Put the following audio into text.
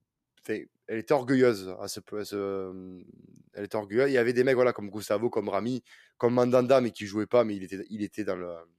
elle était orgueilleuse à ce place, euh, elle était orgueilleuse il y avait des mecs voilà comme Gustavo comme Rami comme Mandanda mais qui jouaient pas mais il était il était dans le